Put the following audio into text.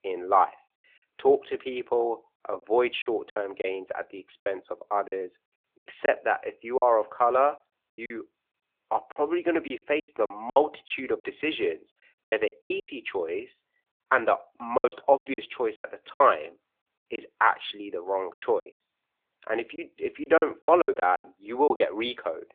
in life. Talk to people, avoid short term gains at the expense of others. Except that if you are of color, you are probably going to be faced with a multitude of decisions where the easy choice and the most obvious choice at the time is actually the wrong choice. And if you if you don't follow that, you will get recode,